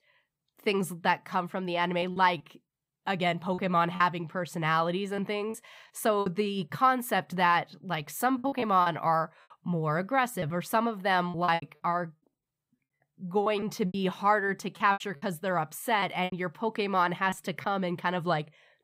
things that come from the anime, like, again, Pokemon having personalities and things. So the concept that, like, some Pokemon are more aggressive, or some of them, like, are going to be harder to capture because they're upset, and your Pokemon has to come and kind of, like,